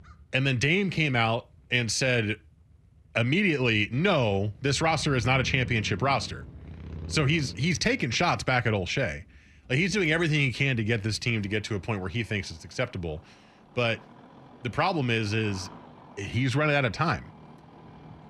and then dame came out and said immediately no this roster is not a championship roster so he's he's taking shots back at old shea like he's doing everything he can to get this team to get to a point where he thinks it's acceptable but the problem is is he's running out of time